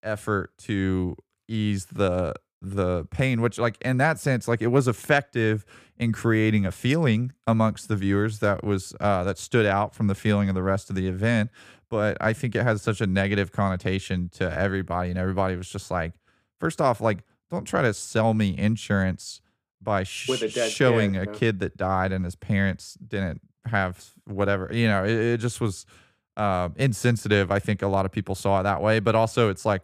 effort to ease the the pain which like in that sense like it was effective in creating a feeling amongst the viewers that was uh, that stood out from the feeling of the rest of the event but i think it has such a negative connotation to everybody and everybody was just like first off like don't try to sell me insurance by sh- with a showing dad, you know. a kid that died and his parents didn't have whatever. You know, it, it just was uh, insensitive. I think a lot of people saw it that way. But also, it's